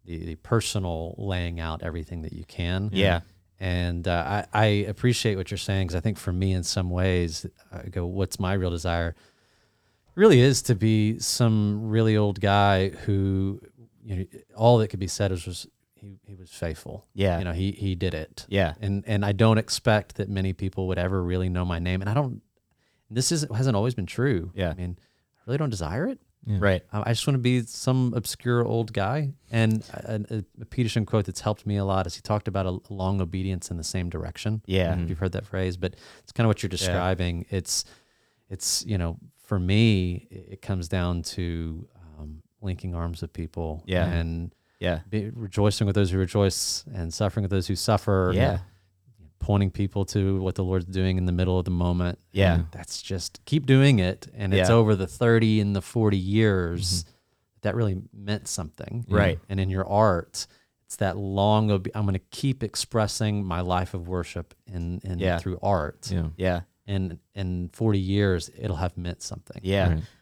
the, the personal laying out everything that you can. Yeah. And uh, I, I appreciate what you're saying because I think for me in some ways I go what's my real desire it really is to be some really old guy who you know all that could be said is. Was, he, he was faithful. Yeah, you know he, he did it. Yeah, and and I don't expect that many people would ever really know my name. And I don't. This is hasn't always been true. Yeah, I mean, I really don't desire it. Yeah. Right. I, I just want to be some obscure old guy. And a, a, a Peterson quote that's helped me a lot is he talked about a long obedience in the same direction. Yeah, mm-hmm. you've heard that phrase, but it's kind of what you're describing. Yeah. It's it's you know for me it, it comes down to um, linking arms with people. Yeah, and. Yeah. Be rejoicing with those who rejoice and suffering with those who suffer. Yeah. yeah. Pointing people to what the Lord's doing in the middle of the moment. Yeah. And that's just keep doing it. And yeah. it's over the 30 and the 40 years mm-hmm. that really meant something. Yeah. Right. And in your art, it's that long, I'm going to keep expressing my life of worship in, in yeah. through art. Yeah. And yeah. in, in 40 years, it'll have meant something. Yeah. Right.